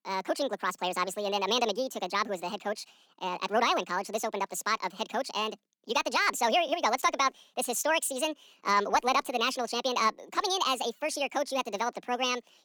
coaching lacrosse players obviously and then amanda mcgee took a job who was the head coach at Rhode Island College. So, this opened up the spot of head coach, and you got the job. So, here, here we go. Let's talk about this historic season. Um, what led up to the national champion? Uh, coming in as a first year coach, you had to develop the program.